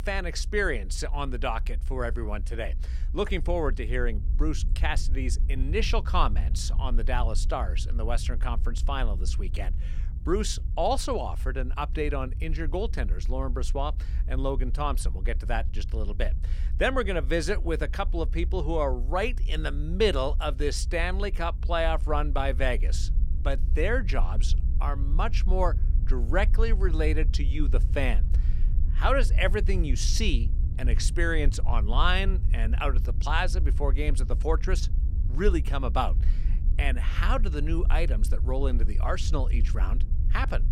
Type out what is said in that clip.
fan experience on the docket for everyone today. Looking forward to hearing Bruce Cassidy's initial comments on the Dallas Stars in the Western Conference final this weekend. Bruce also offered an update on injured goaltenders, Lauren Bressois and Logan Thompson. We'll get to that in just a little bit. Then we're going to visit with a couple of people who are right in the middle of this Stanley Cup playoff run by Vegas, but their jobs are much more. Directly related to you, the fan. How does everything you see and experience online and out at the plaza before games at the Fortress really come about? And how do the new items that roll into the arsenal each round happen?